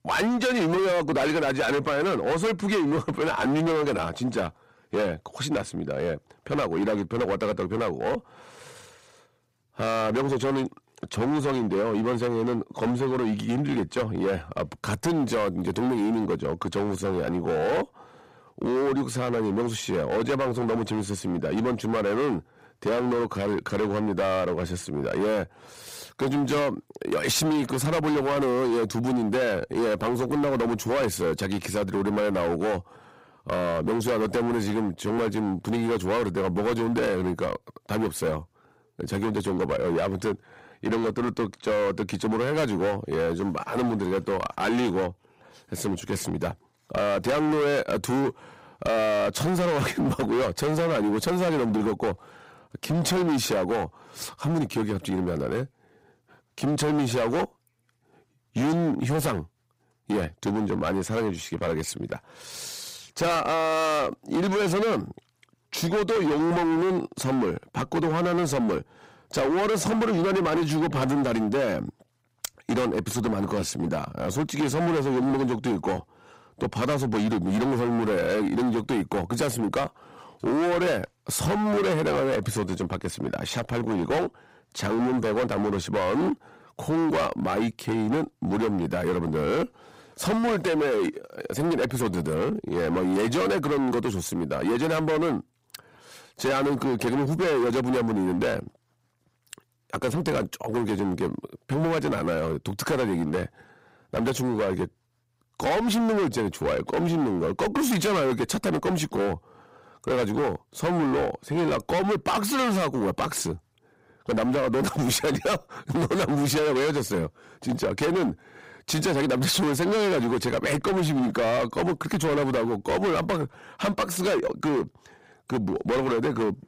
완전히 유명해갖고 난리가 나지 않을 바에는 어설프게 유명할 바에는 안 유명한 게 나, 진짜. 예, 훨씬 낫습니다. 예, 편하고, 일하기 편하고 왔다 갔다 하고 편하고, 어? 아 명수 저는 정우성인데요 이번 생에는 검색으로 이기기 힘들겠죠 예 아, 같은 저 이제 동명이인인 거죠 그 정우성이 아니고 오육사 하나님 명수 씨 어제 방송 너무 재밌었습니다 이번 주말에는 대학로로 갈, 가려고 합니다라고 하셨습니다 예그좀저 열심히 그 살아보려고 하는 예두 분인데 예 방송 끝나고 너무 좋아했어요 자기 기사들이 오랜만에 나오고 어 명수야 너 때문에 지금 정말 지금 분위기가 좋아 그래 내가 뭐가 좋은데 그러니까 답이 없어요. 자기 혼자 좋은 거 봐요. 예, 아무튼 이런 것들을 또저 또 기점으로 해가지고 예좀 많은 분들에게 또 알리고 했으면 좋겠습니다. 아, 대학노에두 아, 천사라고 하긴 바구요 천사는 아니고 천사하기 너무 늙었고 김철민 씨하고 한 분이 기억이 갑자기 이름이 안 나네. 김철민 씨하고 윤효상 예두분좀 많이 사랑해주시기 바라겠습니다. 자 아, 일부에서는. 죽어도 욕먹는 선물, 받고도 화나는 선물. 자, 5월은 선물을 유난히 많이 주고 받은 달인데 이런 에피소드 많을 것 같습니다. 솔직히 선물에서 욕먹은 적도 있고 또 받아서 뭐이름 이런, 이런 선물에 이런 적도 있고 그렇지 않습니까? 5월에 선물에 해당하는 에피소드 좀받겠습니다샵8 9 1 0 장문 100원 담문러0원 콩과 마이케이는 무료입니다, 여러분들. 선물 때문에 생긴 에피소드들. 예, 뭐 예전에 그런 것도 좋습니다. 예전에 한번은 제 아는 그 개그맨 후배 여자분이 한 분이 있는데 약간 상태가 조금 좀평범하진 않아요. 독특하다는 얘기인데 남자친구가 이렇게 껌 씹는 걸 제일 좋아해요. 껌 씹는 걸. 꺾을 수 있잖아요. 이렇게 차 타면 껌 씹고. 그래가지고 선물로 생일날 껌을 박스를 사고온 박스. 그 남자가 너나 무시하냐? 너나 무시하냐고 헤어졌어요. 진짜. 걔는 진짜 자기 남자친구를 생각해가지고 제가 매일 껌을 씹으니까 껌을 그렇게 좋아하나보다 하고 껌을 한, 박스, 한 박스가 그그 뭐라고 그래야